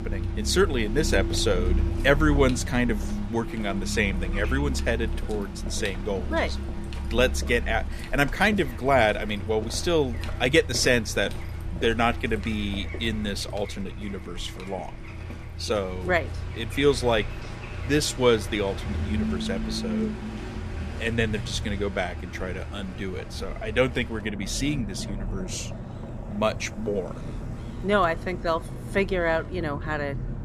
And certainly in this episode, everyone's kind of working on the same thing. Everyone's headed towards the same goal, which right. is let's get out. And I'm kind of glad. I mean, well, we still I get the sense that they're not going to be in this alternate universe for long. So right. it feels like this was the alternate universe episode. And then they're just going to go back and try to undo it. So I don't think we're going to be seeing this universe much more. No, I think they'll figure out, you know, how to